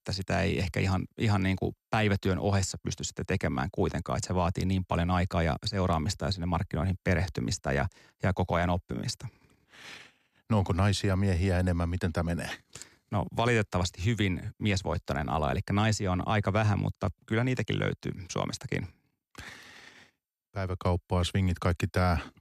sitä ei ehkä ihan, ihan niin kuin päivätyön ohessa pysty sitten tekemään kuitenkaan, että se vaatii niin paljon aikaa ja seuraamista ja sinne markkinoihin perehtymistä ja, ja koko ajan oppimista. No onko naisia miehiä enemmän, miten tämä menee? No valitettavasti hyvin miesvoittainen ala, eli naisia on aika vähän, mutta kyllä niitäkin löytyy Suomestakin. Päiväkauppaa, swingit, kaikki tämä